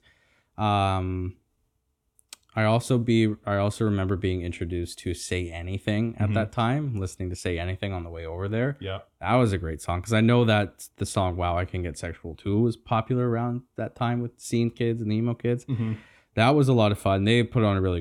Um, I also be I also remember being introduced to say anything at mm-hmm. that time. Listening to say anything on the way over there. Yeah, that was a great song because I know that the song Wow I Can Get Sexual Too was popular around that time with scene kids and emo kids. Mm-hmm. That was a lot of fun. They put on a